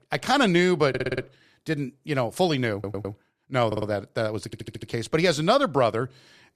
I kind of knew, but didn't you know fully knew. know that that was the case. But he has another brother,